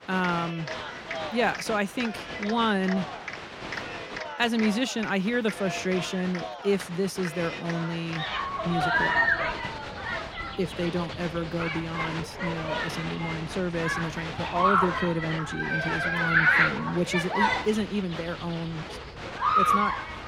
yeah, so I think one, as a musician, I hear the frustration if this is their only. Musical outlet hmm. if they don 't ever go beyond you know a Sunday morning service and they 're trying to put all of their creative energy into this one thing which is isn 't even their own it 's not